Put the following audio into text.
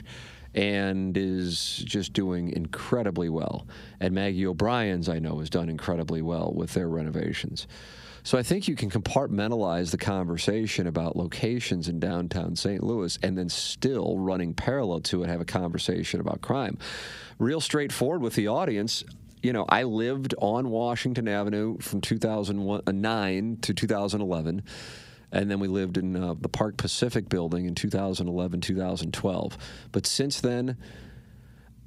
and is just doing incredibly well and maggie o'brien's i know has done incredibly well with their renovations so, I think you can compartmentalize the conversation about locations in downtown St. Louis and then still running parallel to it, have a conversation about crime. Real straightforward with the audience, you know, I lived on Washington Avenue from 2009 uh, to 2011, and then we lived in uh, the Park Pacific building in 2011, 2012. But since then,